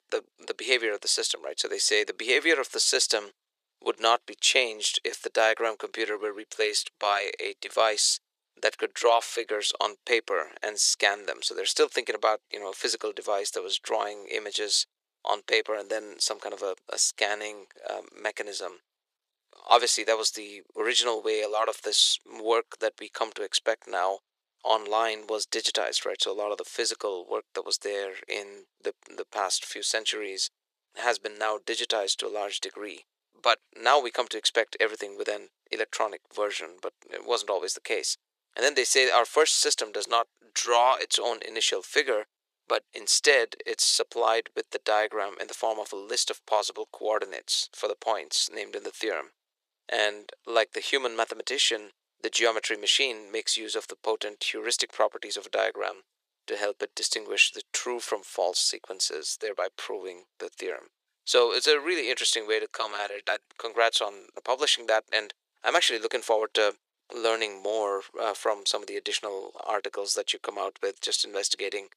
the the behavior of the system right so they say the behavior of the system would not be changed if the diagram computer were replaced by a device that could draw figures on paper and scan them so they're still thinking about you know a physical device that was drawing images on paper and then some kind of a, a scanning uh, mechanism obviously that was the original way a lot of this work that we come to expect now Online was digitized, right? So a lot of the physical work that was there in the, the past few centuries has been now digitized to a large degree. But now we come to expect everything with an electronic version, but it wasn't always the case. And then they say our first system does not draw its own initial figure, but instead it's supplied with the diagram in the form of a list of possible coordinates for the points named in the theorem. And like the human mathematician, the geometry machine makes use of the potent heuristic properties of a diagram to help it distinguish the true from false sequences, thereby proving the theorem. So it's a really interesting way to come at it. I congrats on publishing that. And I'm actually looking forward to learning more uh, from some of the additional articles that you come out with, just investigating